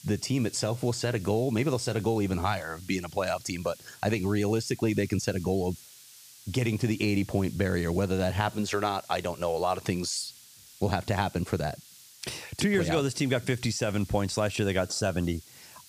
the team itself will set a goal. Maybe they'll set a goal even higher of being a playoff team, but I think realistically they can set a goal of getting to the 80 point barrier. Whether that happens or not, I don't know. A lot of things will have to happen for that. Two years playoff. ago, this team got 57 points. Last year, they got 70.